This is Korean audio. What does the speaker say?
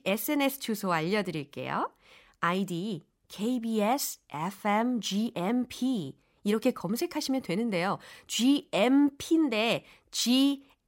SNS 주소 알려드릴게요. ID KBS FM GMP 이렇게 검색하시면 되는데요. GMP인데